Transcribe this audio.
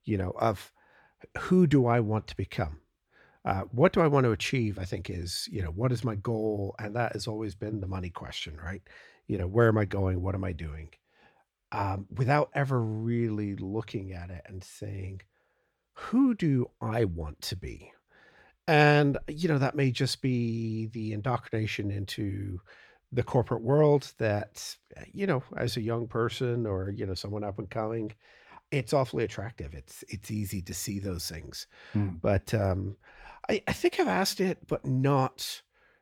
You know, of who do I want to become? Uh, what do I want to achieve? I think is, you know, what is my goal? And that has always been the money question, right? You know, where am I going? What am I doing? Um, without ever really looking at it and saying who do i want to be and you know that may just be the indoctrination into the corporate world that you know as a young person or you know someone up and coming it's awfully attractive it's it's easy to see those things mm. but um i i think i've asked it but not